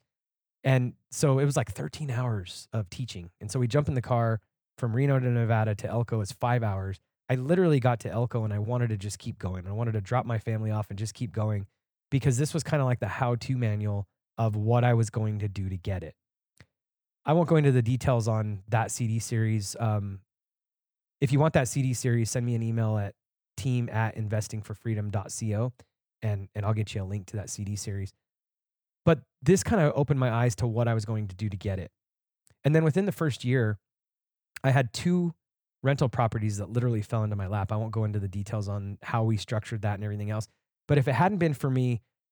And so it was like 13 hours of teaching. And so we jump in the car from Reno to Nevada to Elko, it's five hours. I literally got to Elko and I wanted to just keep going. I wanted to drop my family off and just keep going because this was kind of like the how-to manual of what I was going to do to get it. I won't go into the details on that CD series. Um, if you want that CD series, send me an email at team at investingforfreedom.co and, and I'll get you a link to that CD series but this kind of opened my eyes to what I was going to do to get it. And then within the first year, I had two rental properties that literally fell into my lap. I won't go into the details on how we structured that and everything else, but if it hadn't been for me